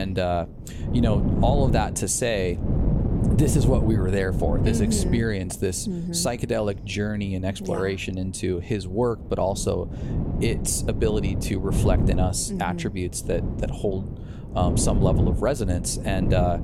uh, you know all of that to say. This is what we were there for. This mm-hmm. experience, this mm-hmm. psychedelic journey and exploration yeah. into his work, but also its ability to reflect in us mm-hmm. attributes that that hold um, some level of resonance. And uh,